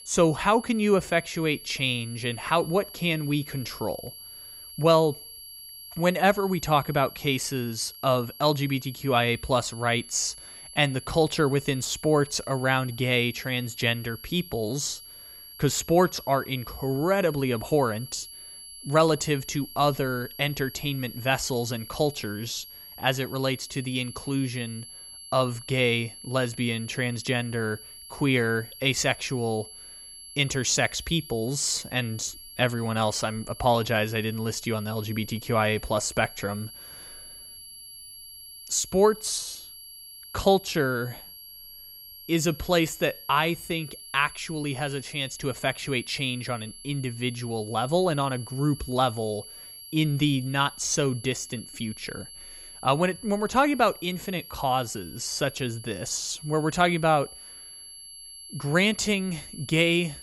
so how can you effectuate change and how, what can we control well whenever we talk about cases of lgbtqia plus rights and the culture within sports around gay transgender peoples because sports are incredibly abhorrent relative to other entertainment vessels and cultures as it relates to the inclusion of gay, lesbian, transgender, queer, asexual, intersex peoples, and everyone else, I'm apologize, I didn't list you on the LGBTQIA plus spectrum. Sports culture is a place that I think actually has a chance to effectuate change on an individual level and on a group level in the not so distant future. Uh, when it, when we're talking about infinite causes such as this, where we're talking about granting gay,